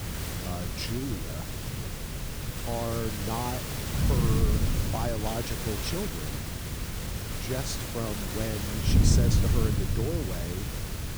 uh, Julia, are not. Her biological children, just from when she says to her in the doorway,